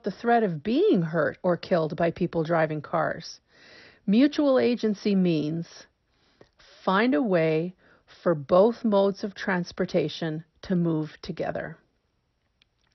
the threat of being hurt or killed by people driving cars. Mutual agency means find a way for both modes of transportation to move together.